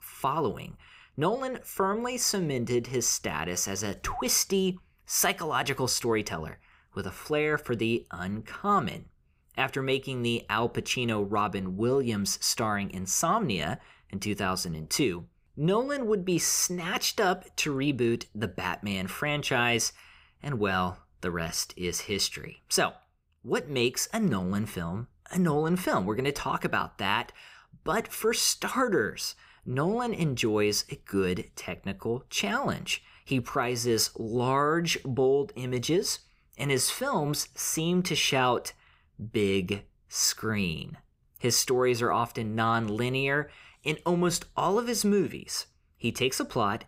Following, Nolan firmly cemented his status as a twisty psychological storyteller with a flair for the uncommon. After making the Al Pacino Robin Williams starring Insomnia in 2002, Nolan would be snatched up to reboot the Batman franchise, and well, the rest is history. So, what makes a Nolan film a Nolan film? We're going to talk about that. But for starters, Nolan enjoys a good technical challenge. He prizes large, bold images, and his films seem to shout big screen. His stories are often non linear. In almost all of his movies, he takes a plot